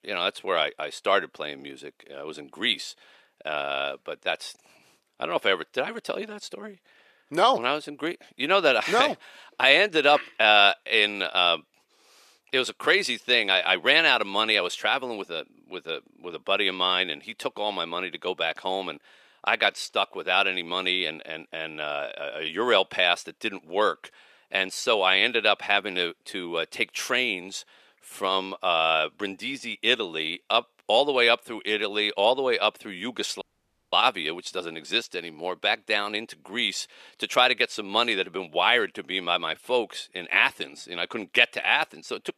You know that's where I, I started playing music. Uh, I was in Greece, uh, but that's I don't know if I ever did. I ever tell you that story? No. When I was in Greece, you know that I, no. I ended up uh, in. Uh, it was a crazy thing. I, I ran out of money. I was traveling with a with a with a buddy of mine, and he took all my money to go back home, and I got stuck without any money and and and uh, a URL pass that didn't work, and so I ended up having to to uh, take trains from uh, brindisi, italy, up all the way up through italy, all the way up through yugoslavia, which doesn't exist anymore, back down into greece to try to get some money that had been wired to me by my folks in athens. and you know, i couldn't get to athens, so it